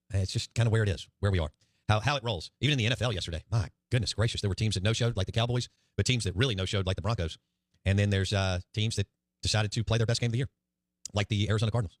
It's just kind of where it is, where we are. How how it rolls, even in the NFL. Yesterday, my goodness gracious, there were teams that no showed, like the Cowboys, but teams that really no showed, like the Broncos. And then there's uh, teams that decided to play their best game of the year, like the Arizona Cardinals.